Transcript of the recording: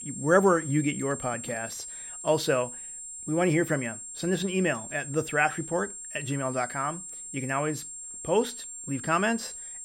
wherever you get your podcasts. Also we want to hear from you send us an email at the at gmail.com you can always post leave comments